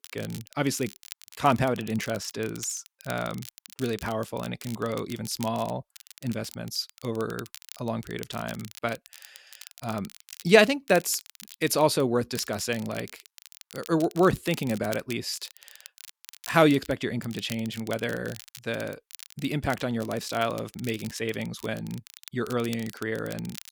And obviously, compounded interest is um, really powerful and it can grow even small investments over. A long period of time, but um, yeah, I think that's it's also worth discussing, like or or worth thinking about at least how you expect your income to change and whether the the impact on your lifestyle of making savings when you're early in your career and